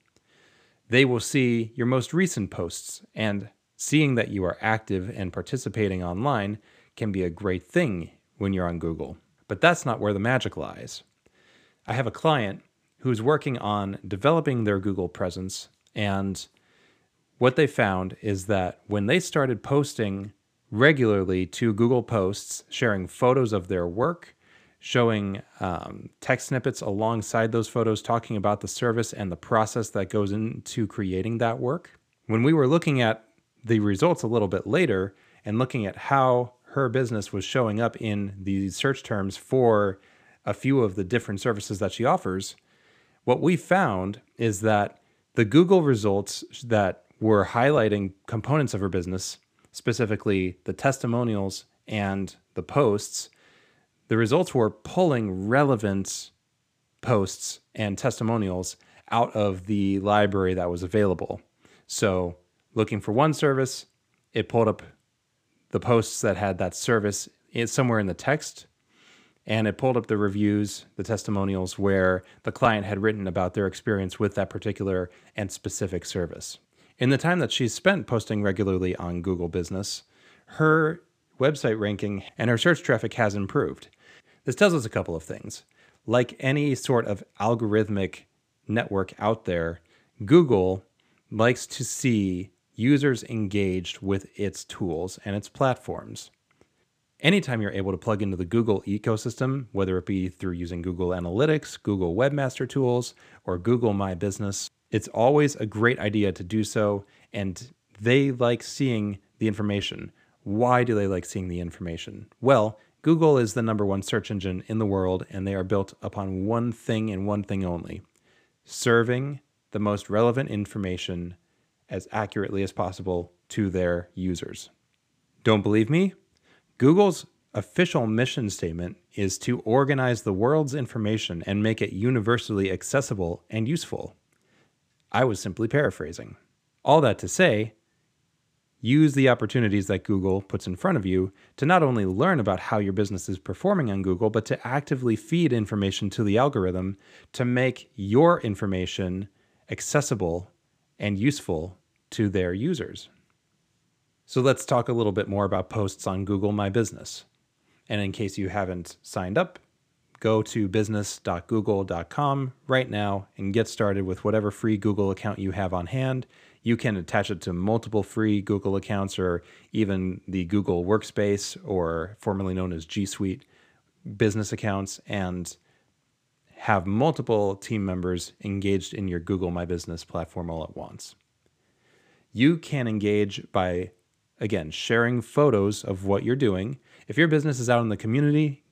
they will see your most recent posts. And seeing that you are active and participating online can be a great thing when you're on Google. But that's not where the magic lies. I have a client who's working on developing their Google presence and what they found is that when they started posting regularly to Google Posts, sharing photos of their work, showing um, text snippets alongside those photos, talking about the service and the process that goes into creating that work. When we were looking at the results a little bit later and looking at how her business was showing up in these search terms for a few of the different services that she offers, what we found is that the Google results that were highlighting components of her business, specifically the testimonials and the posts. the results were pulling relevant posts and testimonials out of the library that was available. so looking for one service, it pulled up the posts that had that service somewhere in the text, and it pulled up the reviews, the testimonials where the client had written about their experience with that particular and specific service. In the time that she's spent posting regularly on Google Business, her website ranking and her search traffic has improved. This tells us a couple of things. Like any sort of algorithmic network out there, Google likes to see users engaged with its tools and its platforms. Anytime you're able to plug into the Google ecosystem, whether it be through using Google Analytics, Google Webmaster Tools, or Google My Business, it's always a great idea to do so, and they like seeing the information. Why do they like seeing the information? Well, Google is the number one search engine in the world, and they are built upon one thing and one thing only serving the most relevant information as accurately as possible to their users. Don't believe me? Google's official mission statement is to organize the world's information and make it universally accessible and useful. I was simply paraphrasing. All that to say, use the opportunities that Google puts in front of you to not only learn about how your business is performing on Google, but to actively feed information to the algorithm to make your information accessible and useful to their users. So let's talk a little bit more about posts on Google My Business. And in case you haven't signed up, Go to business.google.com right now and get started with whatever free Google account you have on hand. You can attach it to multiple free Google accounts or even the Google Workspace or formerly known as G Suite business accounts and have multiple team members engaged in your Google My Business platform all at once. You can engage by, again, sharing photos of what you're doing. If your business is out in the community,